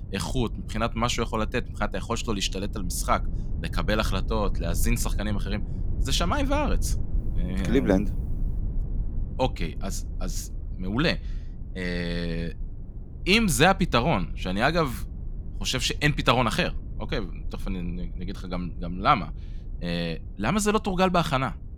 מבחינת מה שהוא יכול לתת, מבחינת היכולת שלו להשתלט על משחק, לקבל החלטות, להזין שחקנים אחרים, זה שמיים וארץ. קליבלנד. אוקיי, אז, אז מעולה. Uh, אם זה הפתרון שאני אגב חושב שאין פתרון אחר אוקיי תכף אני אגיד לך גם, גם למה uh, למה זה לא תורגל בהכנה